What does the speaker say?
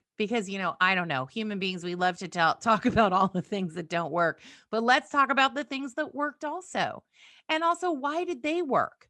Because, you know, I don't know, human beings, we love to tell, talk about all the things that don't work, but let's talk about the things that worked also. And also, why did they work?